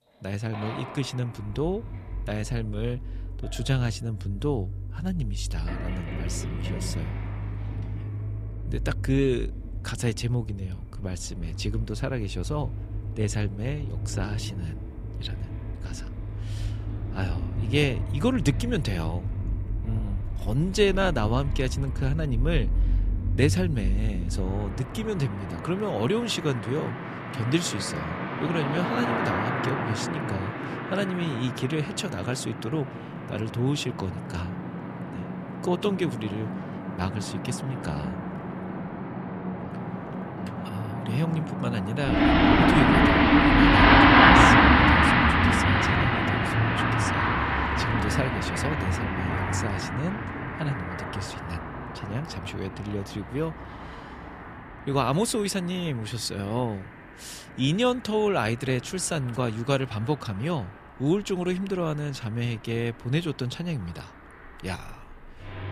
나의 삶을 이끄시는 분도 나의 삶을 또 주장하시는 분도 하나님이시다라는 말씀이셨어요 근데 딱그 가사의 제목이네요 그 말씀에 지금도 살아계셔서 내 삶의 역사하시는 이라는 가사 아유 이게 이거를 느끼면 돼요. 음, 언제나 나와 함께 하시는 그 하나님을 내 삶에서 느끼면 됩니다. 그러면 어려운 시간도요, 견딜 수 있어요. 왜 그러냐면 하나님이 나와 함께 하고 계시니까, 하나님이 이 길을 헤쳐나갈 수 있도록 나를 도우실 거니까. 네. 그 어떤 게 우리를 막을 수 있겠습니까? 아, 우리 혜영님뿐만 아니라 우리 모두에게도 이만한 그런 말씀이 되었으면 좋겠어요 찬양이 되었으면 좋겠어요 지금도 살아계셔서 내삶에 역사하시는 하나님을 느낄 수 있는 찬양 잠시 후에 들려 드리고요 그리고 아모스 의사님 오셨어요 2년 터울 아이들의 출산과 육아를 반복하며 우울증으로 힘들어하는 자매에게 보내줬던 찬양입니다 야,